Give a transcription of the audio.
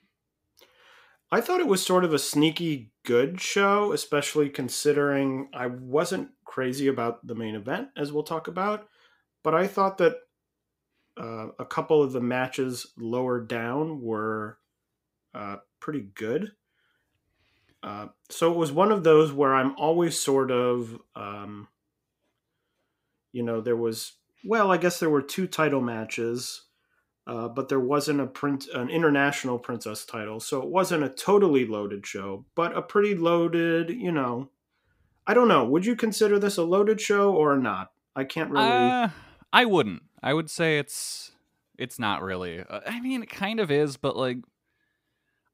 I thought it was sort of a sneaky, good show, especially considering I wasn't crazy about the main event, as we'll talk about, but I thought that uh, a couple of the matches lower down were uh, pretty good. Uh, so it was one of those where I'm always sort of, um, you know, there was. Well, I guess there were two title matches, uh, but there wasn't a print, an international princess title, so it wasn't a totally loaded show, but a pretty loaded. You know, I don't know. Would you consider this a loaded show or not? I can't really. Uh, I wouldn't. I would say it's it's not really. I mean, it kind of is, but like,